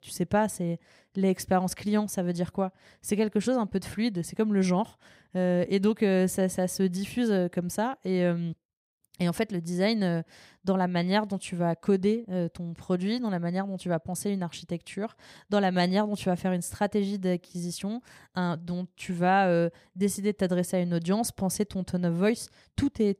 Tu sais pas. C'est l'expérience client, ça veut dire quoi C'est quelque chose un peu de fluide. C'est comme le genre. Euh, et donc, euh, ça, ça se diffuse comme ça. Et euh... Et en fait, le design, euh, dans la manière dont tu vas coder euh, ton produit, dans la manière dont tu vas penser une architecture, dans la manière dont tu vas faire une stratégie d'acquisition, hein, dont tu vas euh, décider de t'adresser à une audience, penser ton tone of voice, tout est,